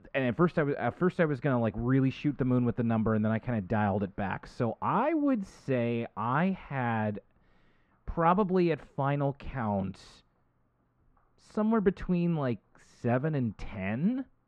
and at first I was, at first I was going to like really shoot the moon with the number and then I kind of dialed it back so I would say I had probably at final count somewhere between like 7 and 10